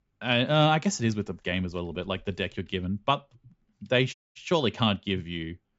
and uh, I guess it is with the game as well a little bit, like the deck you are given. But they surely can't give you